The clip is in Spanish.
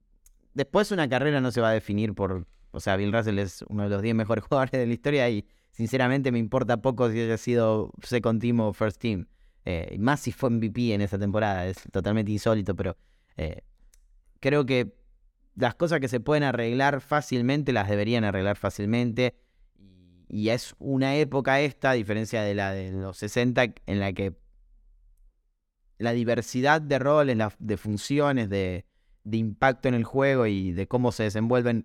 después una carrera no se va a definir por. O sea, Bill Russell es uno de los 10 mejores jugadores de la historia y sinceramente me importa poco si haya sido second team o first team. Eh, más si fue MVP en esa temporada, es totalmente insólito, pero eh, creo que las cosas que se pueden arreglar fácilmente las deberían arreglar fácilmente. Y es una época esta, a diferencia de la de los 60, en la que la diversidad de roles, de funciones, de, de impacto en el juego y de cómo se desenvuelven